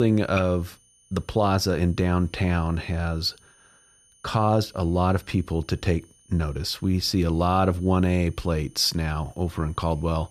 of the plaza in downtown has caused a lot of people to take notice. We see a lot of 1A plates now over in Caldwell